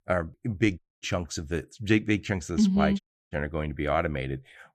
Our big chunks of the big, big chunks of the supply mm-hmm. chain are going to be automated,